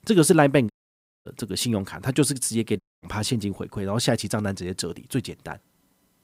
这个是 l i v Bank 这个信用卡，它就是直接给两趴现金回馈，然后下一期账单直接折抵，最简单